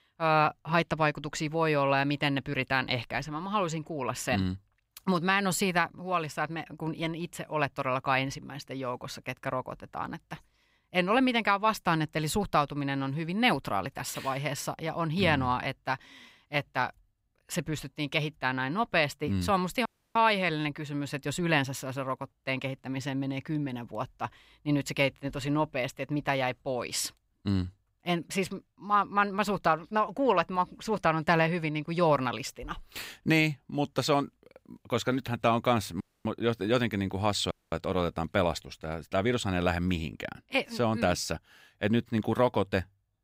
ö, haittavaikutuksia voi olla ja miten ne pyritään ehkäisemään. Mä haluaisin kuulla sen, mm. mutta mä en ole siitä huolissa, että me, kun en itse ole todellakaan ensimmäisten joukossa, ketkä rokotetaan. Että en ole mitenkään vastaan, että eli suhtautuminen on hyvin neutraali tässä vaiheessa ja on hienoa, mm. että... että se pystyttiin kehittämään näin nopeasti. Mm. Se on musta ihan aiheellinen kysymys, että jos yleensä se rokotteen kehittämiseen menee kymmenen vuotta, niin nyt se kehittää tosi nopeasti, että mitä jäi pois. Mm. En siis, mä, mä, mä suhtaudun, no että mä suhtaudun tällä hyvin niin kuin journalistina. Niin, mutta se on, koska nythän tämä on myös jotenkin niin että odotetaan pelastusta. Tämä virushan ei lähde mihinkään. E, se on mm. tässä. Et nyt niin rokote